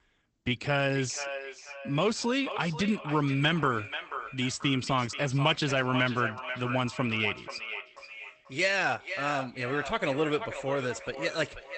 because mostly i didn't remember these theme songs as much as i remembered the ones from the 80s yeah, um yeah, we were talking a little bit before this, but yeah, like